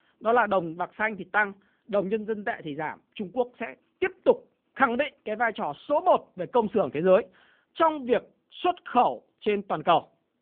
đó là đồng bạc xanh thì tăng đồng nhân dân tệ thì giảm trung quốc sẽ tiếp tục khẳng định cái vai trò số một về công xưởng thế giới trong việc xuất khẩu trên toàn cầu.